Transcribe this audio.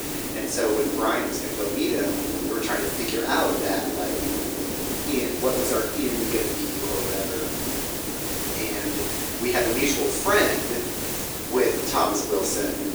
And so when Brian was going to go meet him, we were trying to figure out that like you know, what was our in going to be or whatever. And we have a mutual friend with Thomas Wilson.